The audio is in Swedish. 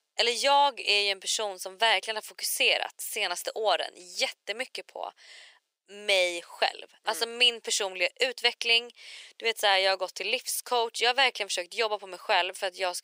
eller Jag är ju en person som verkligen har fokuserat de senaste åren jättemycket på mig själv, mm. alltså min personliga utveckling. du vet så här, Jag har gått till livscoach, jag har verkligen försökt jobba på mig själv för att jag